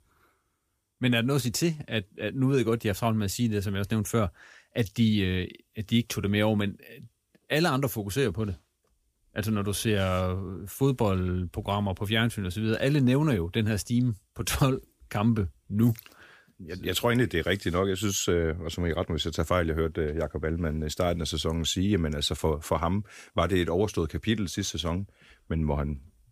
Men er det noget at til, at, nu ved jeg godt, at de har travlt med at sige det, som jeg også nævnte før, at de, at de ikke tog det med over, men alle andre fokuserer på det. Altså når du ser fodboldprogrammer på fjernsyn osv., alle nævner jo den her stime på 12 kampe nu. Jeg, jeg, tror egentlig, det er rigtigt nok. Jeg synes, og så må I ret mig, hvis jeg tager fejl, jeg hørte Jakob Allmann i starten af sæsonen sige, at altså for, for ham var det et overstået kapitel sidste sæson, men må han